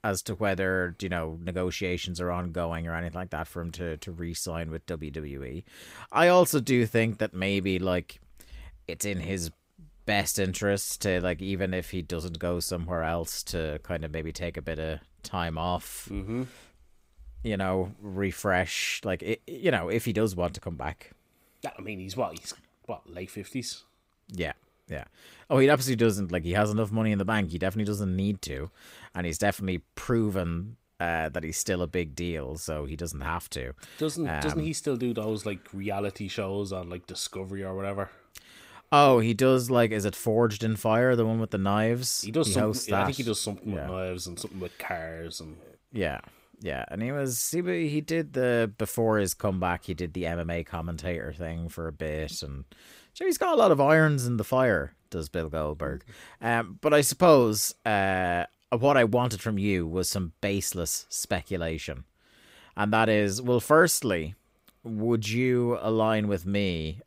as to whether you know negotiations are ongoing or anything like that for him to to re-sign with WWE. I also do think that maybe like it's in his best interest to like even if he doesn't go somewhere else to kind of maybe take a bit of time off mm-hmm. and, you know refresh like it, you know if he does want to come back i mean he's what he's what late 50s yeah yeah oh he obviously doesn't like he has enough money in the bank he definitely doesn't need to and he's definitely proven uh that he's still a big deal so he doesn't have to doesn't um, doesn't he still do those like reality shows on like discovery or whatever Oh, he does like—is it forged in fire? The one with the knives. He does he something. Yeah, I think he does something yeah. with knives and something with cars and yeah, yeah. And he was—he did the before his comeback. He did the MMA commentator thing for a bit, and so he's got a lot of irons in the fire. Does Bill Goldberg? Um, but I suppose uh, what I wanted from you was some baseless speculation, and that is well. Firstly, would you align with me